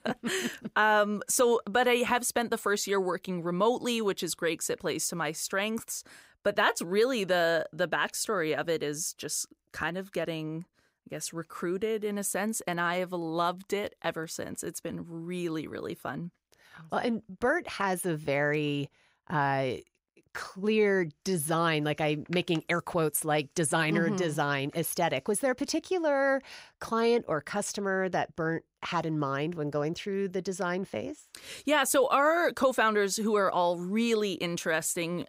um, so, but I have spent the first year working remotely, which is great because it plays to my strengths. But that's really the the backstory of it is just kind of getting, I guess, recruited in a sense, and I have loved it ever since. It's been really, really fun. Well, and Burt has a very uh clear design, like I'm making air quotes like designer mm-hmm. design aesthetic. Was there a particular client or customer that Burt had in mind when going through the design phase? Yeah. So, our co founders, who are all really interesting,